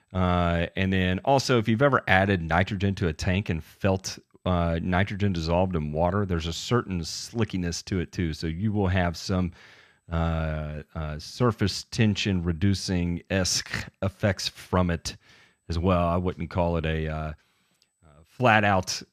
Uh, and then also, if you've ever added nitrogen to a tank and felt uh, nitrogen dissolved in water, there's a certain slickiness to it too. So you will have some uh, uh, surface tension reducing esque effects from it as well. I wouldn't call it a, uh, a flat out uh,